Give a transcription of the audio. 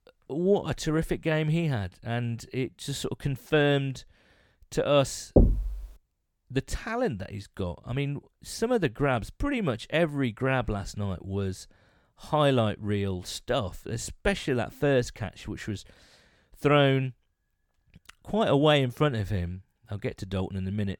what a terrific game he had. And it just sort of confirmed to us the talent that he's got. I mean, some of the grabs, pretty much every grab last night was highlight reel stuff, especially that first catch, which was thrown. Quite away in front of him. I'll get to Dalton in a